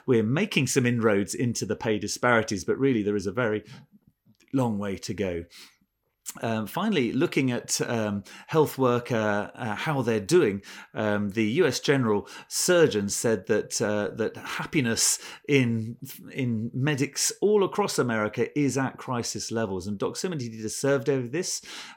we're making some inroads into the pay disparities, but really, there is a very long way to go. Um, finally, looking at um, health worker uh, uh, how they're doing, um, the U.S. General Surgeon said that uh, that happiness in in medics all across America is at crisis levels. And Doximity did a survey of this,